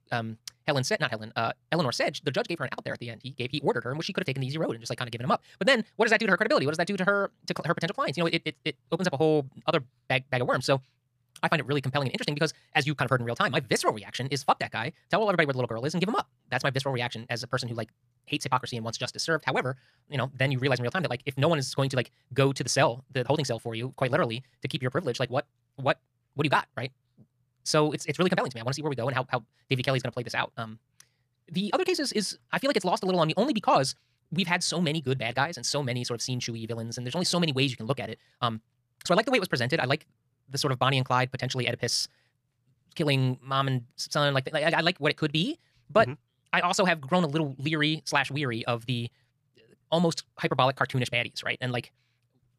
um, Helen said, not Helen. Uh, Eleanor said the judge gave her an out there at the end. He gave, he ordered her and wish she could have taken the easy road and just like kind of given him up. But then what does that do to her credibility? What does that do to her, to cl- her potential clients? You know, it, it, it, it opens up a whole other bag, bag of worms. So I find it really compelling and interesting because as you kind of heard in real time, my visceral reaction is fuck that guy, tell everybody where the little girl is and give him up. That's my visceral reaction as a person who like, hates hypocrisy and wants justice served. However, you know, then you realize in real time that like if no one is going to like go to the cell, the, the holding cell for you quite literally to keep your privilege, like what what what do you got, right? So it's it's really compelling to me. I want to see where we go and how how David e. Kelly is going to play this out. Um the other cases is I feel like it's lost a little on me only because we've had so many good bad guys and so many sort of seen chewy villains and there's only so many ways you can look at it um so I like the way it was presented I like the sort of Bonnie and Clyde potentially Oedipus killing mom and son like I like what it could be but mm-hmm. I also have grown a little leery slash weary of the almost... Hyperbolic, cartoonish baddies, right? And like,